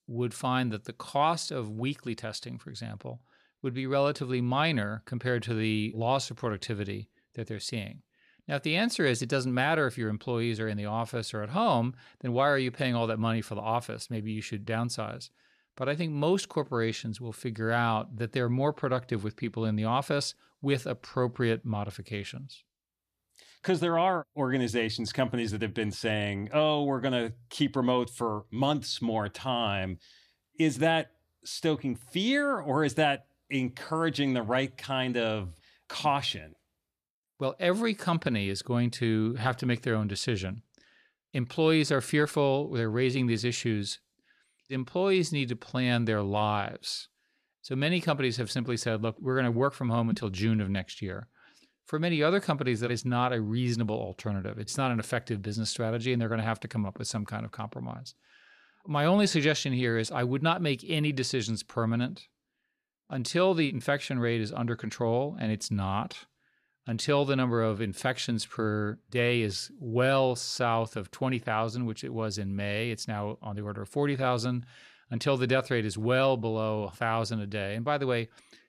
would find that the cost of weekly testing, for example, would be relatively minor compared to the loss of productivity that they're seeing. Now, if the answer is it doesn't matter if your employees are in the office or at home, then why are you paying all that money for the office? Maybe you should downsize. But I think most corporations will figure out that they're more productive with people in the office with appropriate modifications. Because there are organizations, companies that have been saying, oh, we're going to keep remote for months more time. Is that stoking fear or is that encouraging the right kind of caution? Well, every company is going to have to make their own decision. Employees are fearful, they're raising these issues. Employees need to plan their lives. So many companies have simply said, look, we're going to work from home until June of next year. For many other companies, that is not a reasonable alternative. It's not an effective business strategy, and they're going to have to come up with some kind of compromise. My only suggestion here is I would not make any decisions permanent until the infection rate is under control, and it's not, until the number of infections per day is well south of 20,000, which it was in May, it's now on the order of 40,000, until the death rate is well below 1,000 a day. And by the way,